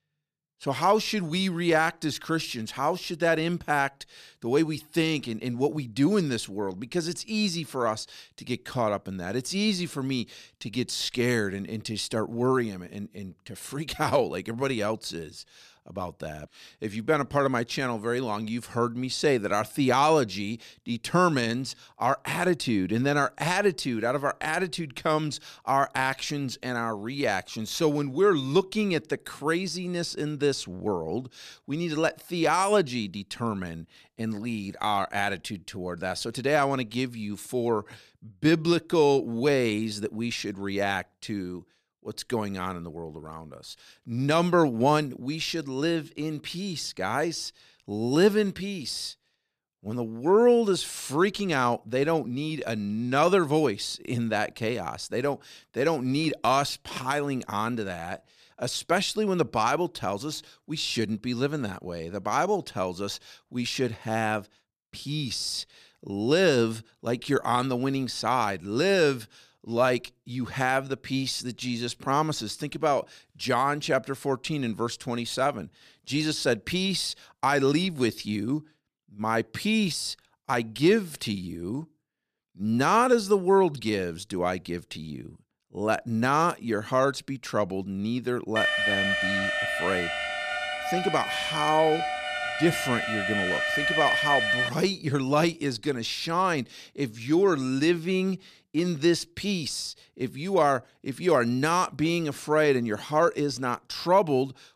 So, how should we react as Christians? How should that impact the way we think and, and what we do in this world? Because it's easy for us to get caught up in that. It's easy for me to get scared and, and to start worrying and, and to freak out like everybody else is about that. If you've been a part of my channel very long, you've heard me say that our theology determines our attitude. And then our attitude, out of our attitude, comes our actions and our reactions. So when we're looking at the craziness in the this world, we need to let theology determine and lead our attitude toward that. So, today I want to give you four biblical ways that we should react to what's going on in the world around us. Number one, we should live in peace, guys. Live in peace. When the world is freaking out, they don't need another voice in that chaos. They don't, they don't need us piling onto that, especially when the Bible tells us we shouldn't be living that way. The Bible tells us we should have peace. Live like you're on the winning side, live like you have the peace that Jesus promises. Think about John chapter 14 and verse 27. Jesus said, Peace I leave with you my peace i give to you not as the world gives do i give to you let not your hearts be troubled neither let them be afraid. think about how different you're gonna look think about how bright your light is gonna shine if you're living in this peace if you are if you are not being afraid and your heart is not troubled